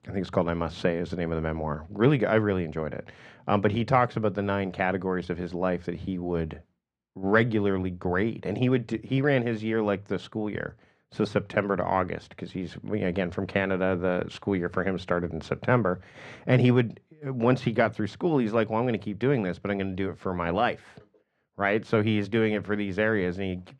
i think it's called i must say is the name of the memoir really i really enjoyed it um, but he talks about the nine categories of his life that he would regularly grade and he would he ran his year like the school year so september to august because he's again from canada the school year for him started in september and he would once he got through school he's like well i'm going to keep doing this but i'm going to do it for my life right so he's doing it for these areas and he